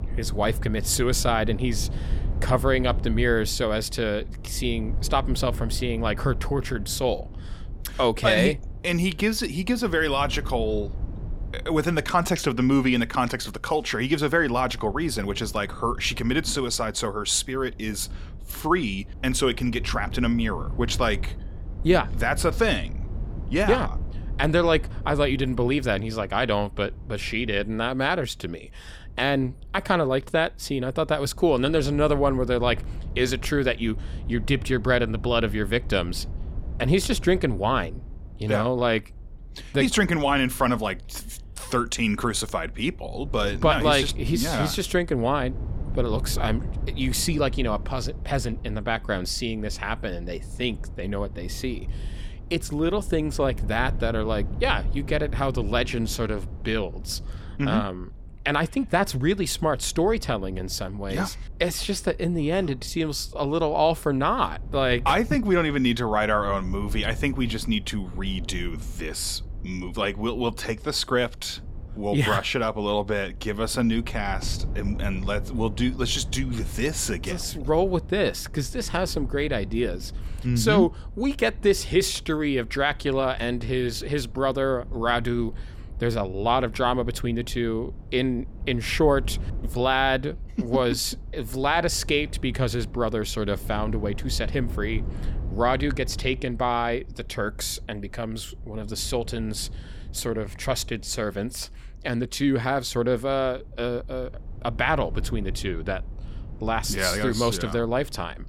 his wife commits suicide and he's covering up the mirrors so as to seeing stop himself from seeing like her tortured soul. Okay. And he- and he gives he gives a very logical, within the context of the movie and the context of the culture, he gives a very logical reason, which is like her she committed suicide, so her spirit is free, and so it can get trapped in a mirror. Which like, yeah, that's a thing. Yeah. yeah. And they're like, I thought you didn't believe that, and he's like, I don't, but but she did, and that matters to me. And I kind of liked that scene. I thought that was cool. And then there's another one where they're like, Is it true that you you dipped your bread in the blood of your victims? And he's just drinking wine. You know, yeah. like the, he's drinking wine in front of like 13 crucified people, but but no, like he's just, he's, yeah. he's just drinking wine. But it looks, I'm you see, like, you know, a peasant in the background seeing this happen, and they think they know what they see. It's little things like that that are like, yeah, you get it, how the legend sort of builds. Mm-hmm. Um, and I think that's really smart storytelling in some ways. Yeah. It's just that in the end it seems a little all for naught. Like I think we don't even need to write our own movie. I think we just need to redo this movie. Like we'll we'll take the script, we'll yeah. brush it up a little bit, give us a new cast, and, and let's we'll do let's just do this again. Let's roll with this, because this has some great ideas. Mm-hmm. So we get this history of Dracula and his his brother Radu there's a lot of drama between the two in in short vlad was vlad escaped because his brother sort of found a way to set him free radu gets taken by the turks and becomes one of the sultan's sort of trusted servants and the two have sort of a, a, a, a battle between the two that lasts yeah, gotta, through most yeah. of their lifetime